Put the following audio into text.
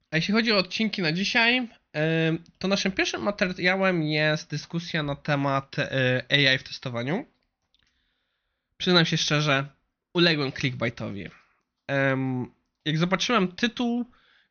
A jeśli chodzi o odcinki na dzisiaj, to naszym pierwszym materiałem jest dyskusja na temat AI w testowaniu. Przyznam się szczerze, uległem clickbaitowi. Jak zobaczyłem, tytuł.